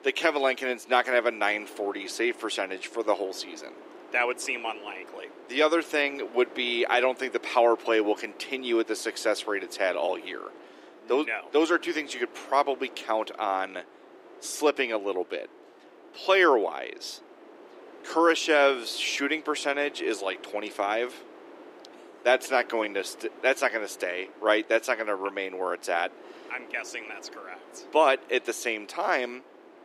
That Kevin is not going to have a 940 save percentage for the whole season. That would seem unlikely. The other thing would be, I don't think the power play will continue at the success rate it's had all year. Those, no, those are two things you could probably count on slipping a little bit. Player wise, Kurashev's shooting percentage is like 25. That's not going to st- that's not going to stay right. That's not going to remain where it's at. I'm guessing that's correct. But at the same time.